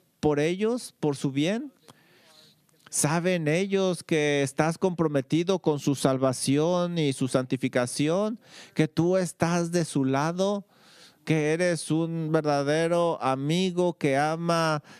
por ellos, por su bien. Saben ellos que estás comprometido con su salvación y su santificación, que tú estás de su lado, que eres un verdadero amigo que ama